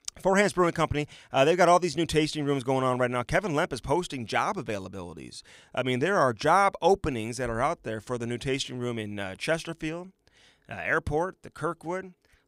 Forehands Brewing Company. Uh, they've got all these new tasting rooms going on right now. Kevin Lemp is posting job availabilities. I mean, there are job openings that are out there for the new tasting room in uh, Chesterfield uh, Airport, the Kirkwood.